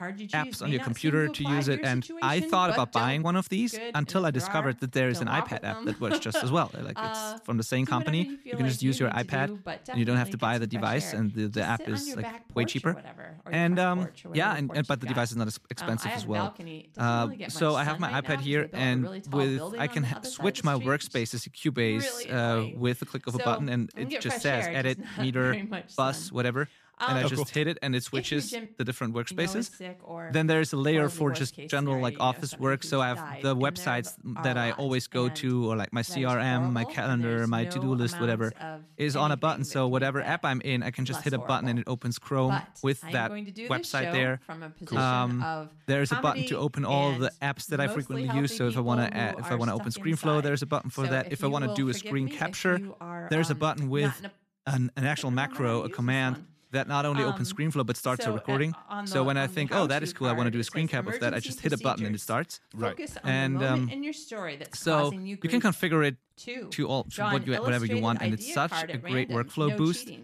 apps on your computer to use it and I thought about buying one of these until I discovered that there is an iPad app that works just as well like it's from the same company you can just use your iPad and you don't have to buy the device and the, the app is like way cheaper and um, yeah and, and but the device is not as expensive as well uh, so I have my iPad here and with I can ha- switch my workspaces to Cubase uh, with a click of a button and it just says edit meter bus whatever and I oh, just cool. hit it and it switches the different workspaces then there is a layer for just general like office work. So I have the websites that I always go to, or like my CRM, my calendar, my to-do list, whatever, is on a button. So whatever app I'm in, I can just hit a button and it opens Chrome with that website there. Cool. Um, there is a button to open all the apps that I frequently use. So if I wanna add, if I wanna open ScreenFlow, there's a button for that. If I wanna do a screen capture, there's a button with an an actual macro, a command that not only opens ScreenFlow but starts a recording so when i think oh that is cool i want to do a screen cap of that i just hit a button and it starts right and um, so you can configure it to all to what you, whatever you want and it's such a great workflow boost